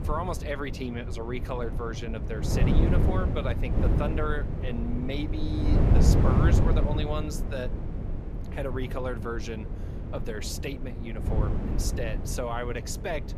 for almost every team, it was a recolored version of their city uniform. But I think the Thunder and maybe the Spurs were the only ones that had a recolored version of their statement uniform instead. So, I would expect.